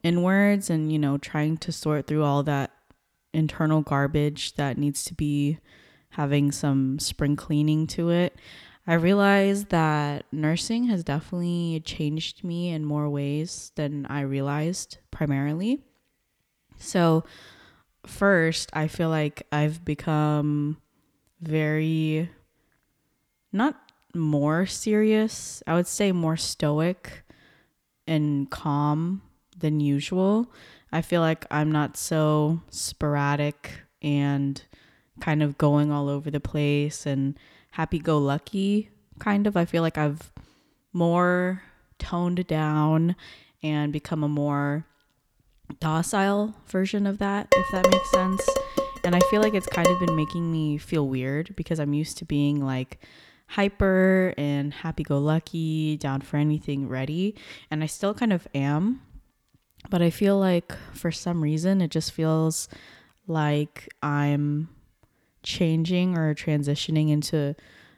inwards and, you know, trying to sort through all that internal garbage that needs to be having some spring cleaning to it, I realized that nursing has definitely changed me in more ways than I realized primarily. So, first, I feel like I've become very, not more serious, I would say more stoic and calm than usual. I feel like I'm not so sporadic and kind of going all over the place and happy go lucky, kind of. I feel like I've more toned down and become a more. Docile version of that, if that makes sense, and I feel like it's kind of been making me feel weird because I'm used to being like hyper and happy go lucky, down for anything, ready, and I still kind of am, but I feel like for some reason it just feels like I'm changing or transitioning into